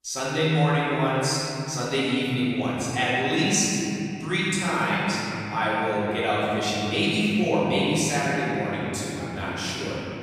Sunday morning once, Sunday evening once. At least 3 times I will get out fishing maybe four, maybe Saturday morning too. I'm not sure.